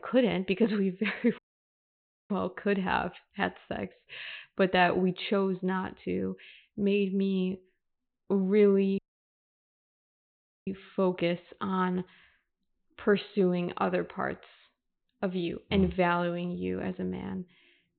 couldn't because we very well could have had sex but that we chose not to made me really focus on pursuing other parts of you mm. and valuing you as a man